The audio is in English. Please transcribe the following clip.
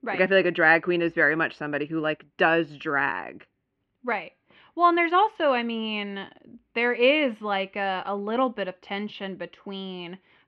right? Like, I feel like a drag queen is very much somebody who like does drag, right? Well, and there's also I mean there is like a a little bit of tension between.